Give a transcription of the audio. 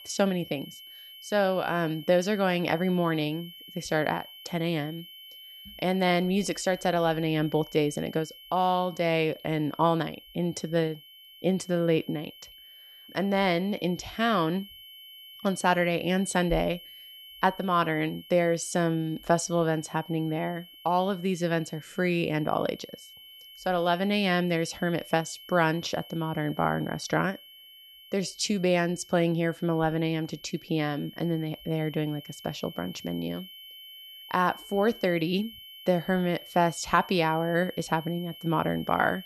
so many things. So um, those are going every morning. They start at 10 a.m. And then music starts at 11 a.m. both days, and it goes all day and all night into the into the late night and then in town on saturday and sunday at the modern there's some festival events happening there all of these events are free and all ages so at 11 a.m. there's hermit fest brunch at the modern bar and restaurant there's two bands playing here from 11 a.m. to 2 p.m. and then they, they are doing like a special brunch menu at 4.30 the hermit fest happy hour is happening at the modern bar